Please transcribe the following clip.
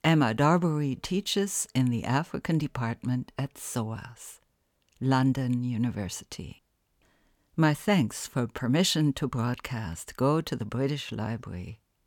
Emma Darbury teaches in the African Department at SOAS, London University. My thanks for permission to broadcast go to the British Library.